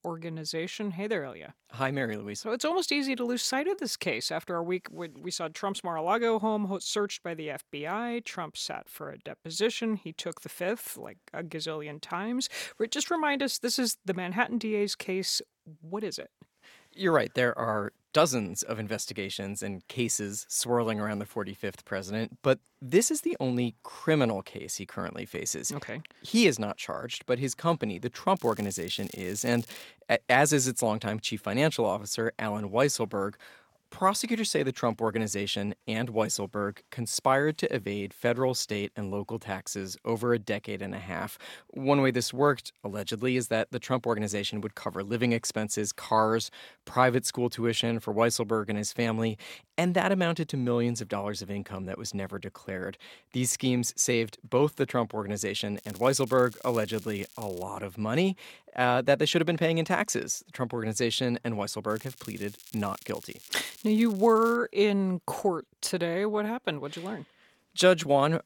organization. Hey there, Ilya. Hi, Mary Louise. So it's almost easy to lose sight of this case. After our week, when we saw Trump's Mar-a-Lago home searched by the FBI. Trump sat for a deposition. He took the fifth, like, a gazillion times. Just remind us, this is The Manhattan DA's case, what is it? You're right. There are dozens of investigations and cases swirling around the 45th president, but this is the only criminal case he currently faces. Okay. He is not charged, but his company, the Trump Organization, is, and as is its longtime chief financial officer, Alan Weisselberg. Prosecutors say the Trump Organization and Weiselberg conspired to evade federal, state, and local taxes over a decade and a half. One way this worked, allegedly, is that the Trump Organization would cover living expenses, cars, private school tuition for Weiselberg and his family, and that amounted to millions of dollars of income that was never declared. These schemes saved both the Trump Organization and Weiselberg, allegedly, a lot of money. Uh, that they should have been paying in taxes. The Trump Organization and Weisselberg have pleaded not guilty. Now, you were in court today. What happened? What'd you learn? Judge Juan